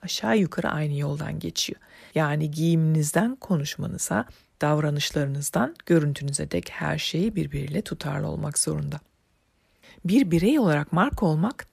aşağı yukarı aynı yoldan geçiyor. Yani giyiminizden konuşmanıza davranışlarınızdan görüntünüze dek her şeyi birbiriyle tutarlı olmak zorunda. Bir birey olarak marka olmak